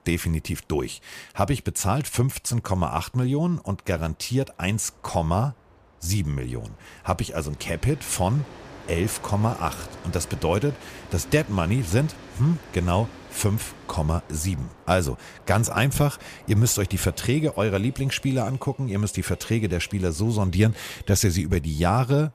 definitiv durch. Habe ich bezahlt 15,8 Millionen und garantiert 1,7 Millionen. Habe ich also ein Capit von... 11,8 und das bedeutet, dass Dead Money sind hm, genau 5,7. Also ganz einfach: Ihr müsst euch die Verträge eurer Lieblingsspieler angucken. Ihr müsst die Verträge der Spieler so sondieren, dass ihr sie über die Jahre